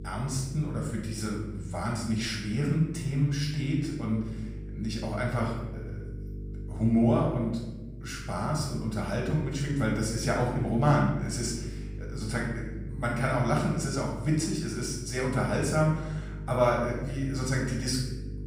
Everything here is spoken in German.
ernsten oder für diese wahnsinnig schweren Themen steht und nicht auch einfach Humor und Spaß und Unterhaltung mitschwingt? Weil das ist ja auch im Roman. Es ist sozusagen, man kann auch lachen, es ist auch witzig, es ist sehr unterhaltsam. Aber wie sozusagen die